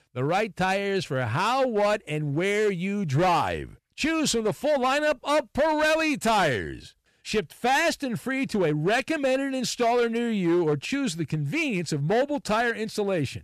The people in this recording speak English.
The right tires for how, what, and where you drive. Choose from the full lineup of Pirelli tires. Shipped fast and free to a recommended installer near you, or choose the convenience of mobile tire